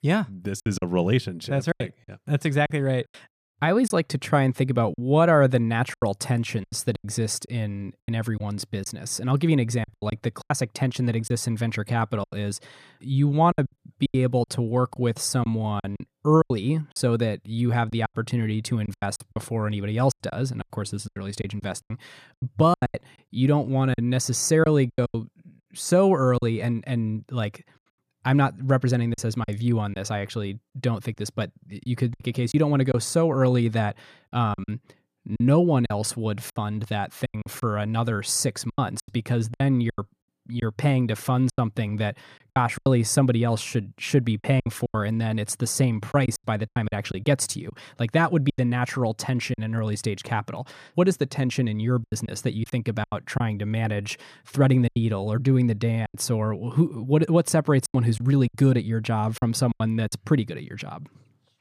yeah. this is a relationship that's right like, yeah. that's exactly right i always like to try and think about what are the natural tensions that exist in in everyone's business and i'll give you an example like the classic tension that exists in venture capital is you want to be able to work with someone early so that you have the opportunity to invest before anybody else does and of course this is early stage investing but you don't want to necessarily go so early and and like I'm not representing this as my view on this I actually don't think this but you could make a case you don't want to go so early that um, no one else would fund that thing for another six months because then you're you're paying to fund something that gosh really somebody else should should be paying for and then it's the same price by the time it actually gets to you like that would be the natural tension in early stage capital what is the tension in your business that you think about trying to manage threading the needle or doing the dance or who what what separates someone who's really good at your job from someone that's pretty good at your job